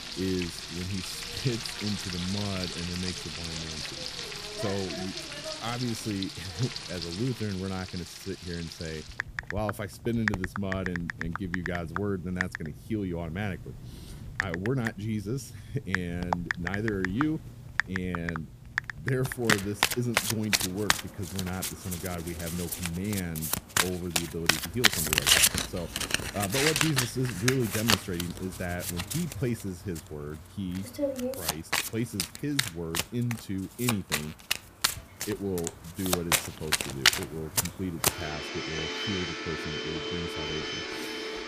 is when he spits into the mud and then makes the blind man see. So, you, obviously, as a Lutheran, we're not going to sit here and say, well, if I spin into this mud and, and give you God's word, then that's going to heal you automatically. I, we're not jesus and neither are you and therefore this isn't going to work because we're not the son of god we have no command over the ability to heal somebody like that so uh, but what jesus is really demonstrating is that when he places his word he christ places his word into anything it will do what it's supposed to do it will complete its task it will heal the person it will bring salvation